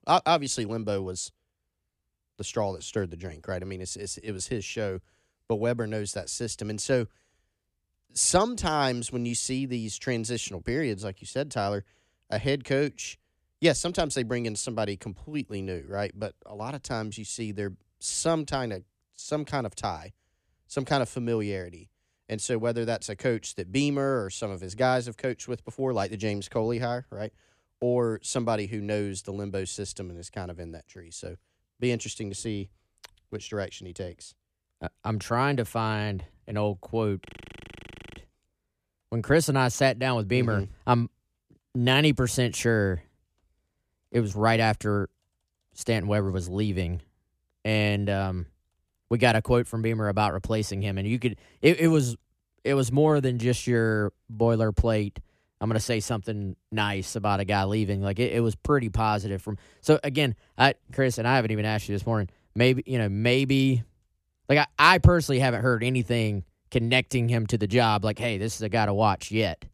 O- obviously, Limbo was the straw that stirred the drink, right? I mean, it's, it's, it was his show, but Weber knows that system, and so sometimes when you see these transitional periods, like you said, Tyler, a head coach, yes, yeah, sometimes they bring in somebody completely new, right? But a lot of times you see there some kind of some kind of tie, some kind of familiarity. And so whether that's a coach that Beamer or some of his guys have coached with before, like the James Coley hire, right? Or somebody who knows the limbo system and is kind of in that tree. So be interesting to see which direction he takes. I'm trying to find an old quote. When Chris and I sat down with Beamer, mm-hmm. I'm ninety percent sure it was right after Stanton Weber was leaving. And um, we got a quote from Beamer about replacing him and you could it, it was it was more than just your boilerplate, I'm gonna say something nice about a guy leaving. Like it, it was pretty positive from so again, I Chris and I haven't even asked you this morning. Maybe you know, maybe like I, I personally haven't heard anything connecting him to the job, like, hey, this is a guy to watch yet.